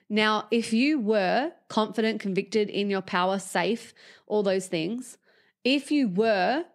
now, if you were confident, convicted, in your power, safe, all those things, if you were